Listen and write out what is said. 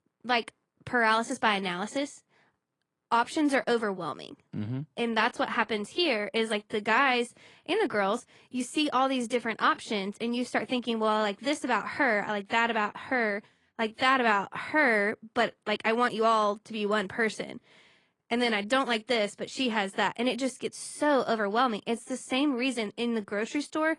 like paralysis by analysis options are overwhelming mm-hmm. and that's what happens here is like the guys and the girls you see all these different options and you start thinking well I like this about her i like that about her I like that about her but like i want you all to be one person and then I don't like this, but she has that, and it just gets so overwhelming. It's the same reason in the grocery store